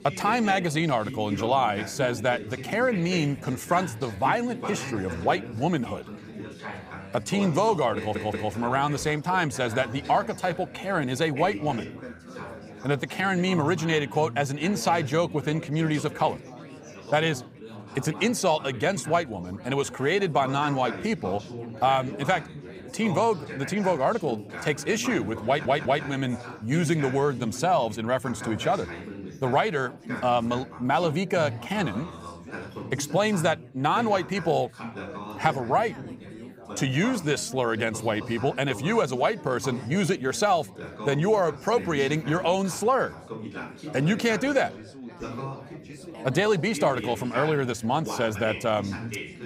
A Time magazine article in July says that the Karen meme confronts the violent history of white womanhood. A teen Vogue article from around the same time says that the archetypal Karen is a white woman. And that the Karen meme originated, quote, as an inside joke within communities of color. That is, it's an insult against white women, and it was created by non-white people. Um, in fact, Teen Vogue, the Teen Vogue article takes issue with white women using the word themselves in reference to each other. The writer uh, Malavika Cannon explains that non-white people have a right to use this slur against white people, and if you, as a white person, use it yourself then you are appropriating your own slur and you can't do that a daily beast article from earlier this month says that um,